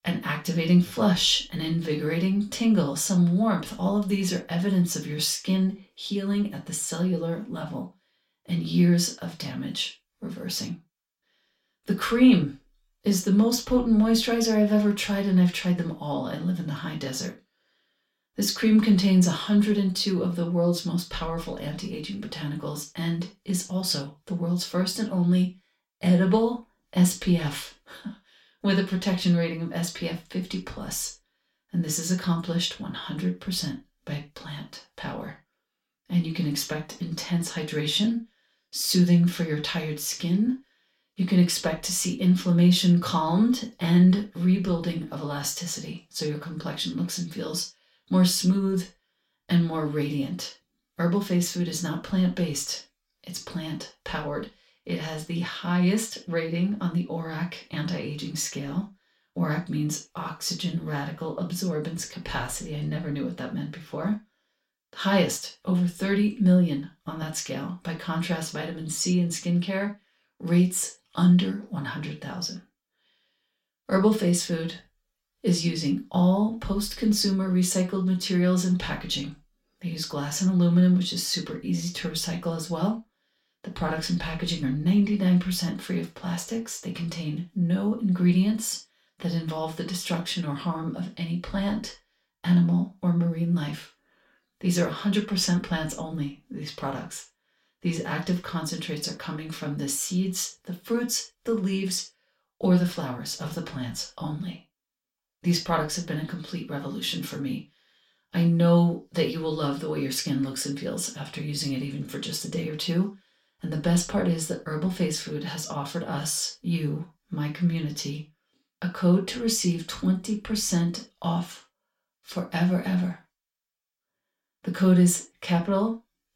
An activating flush, an invigorating tingle, some warmth, all of these are evidence of your skin healing at the cellular level and years of damage reversing. The cream is the most potent moisturizer I've ever tried, and I've tried them all. I live in the high desert. This cream contains 102 of the world's most powerful anti aging botanicals and is also the world's first and only edible SPF with a protection rating of SPF 50. Plus. And this is accomplished 100% by plant power. And you can expect intense hydration, soothing for your tired skin. You can expect to see inflammation calmed and rebuilding of elasticity so your complexion looks and feels. More smooth, and more radiant. Herbal face food is not plant based; it's plant powered. It has the highest rating on the ORAC anti-aging scale. ORAC means oxygen radical absorbance capacity. I never knew what that meant before. Highest over thirty million on that scale. By contrast, vitamin C in skincare rates under one hundred thousand. Herbal face food. Is using all post consumer recycled materials and packaging. They use glass and aluminum, which is super easy to recycle as well. The products and packaging are 99% free of plastics. They contain no ingredients that involve the destruction or harm of any plant, animal, or marine life. These are 100% plants only, these products. These active concentrates are coming from the seeds, the fruits, the leaves, or the flowers of the plants only. These products have been a complete revolution for me. I know that you will love the way your skin looks and feels after using it, even for just a day or two. And the best part is that Herbal Face Food has offered us, you, my community, a code to receive 20% off forever, ever. The code is capital